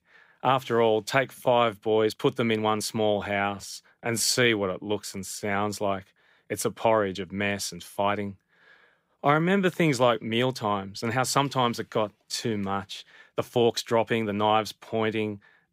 After all, take five boys, put them in one small house, and see what it looks and sounds like. It's a porridge of mess and fighting. I remember things like meal times and how sometimes it got too much. The forks dropping, the knives pointing,